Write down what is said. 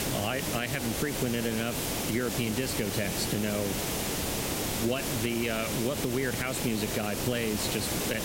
Well, I I haven't frequented enough European discotheques to know what the uh, what the weird house music guy plays just at